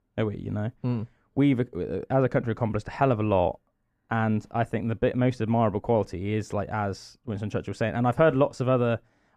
are we? You know, mm. we've as a country accomplished a hell of a lot, and I think the bit most admirable quality is like as Winston Churchill was saying. And I've heard lots of other,